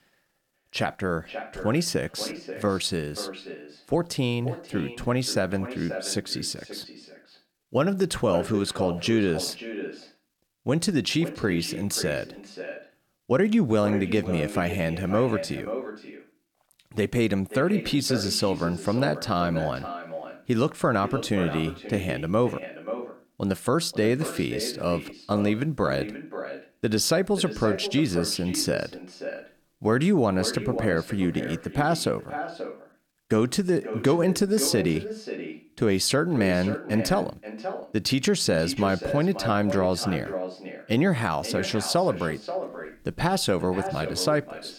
chapter twenty-six, verses fourteen through twenty-seven through sixty-six. One of the twelve who was called Judas. Went to the chief priests and said, "What are you willing to give me if I hand him over to you?" They paid him thirty pieces of silver, and from that time on, he looked for an opportunity to hand him over. On the first day of the feast of unleavened bread, the disciples approached Jesus and said, "Where do you want us to prepare for you to eat the Passover?" "Go to the go into the city, to a certain man, and tell him, the teacher says, my appointed time draws near." In your house I shall celebrate the Passover with my disciples.